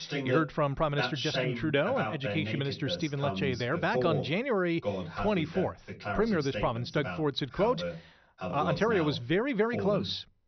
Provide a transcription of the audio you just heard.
You heard from Prime Minister Justin Trudeau and Education Minister Stephen Lecce there back on January 24th. The Premier of this province, Doug Ford, said, "Quote: Ontario was very, very close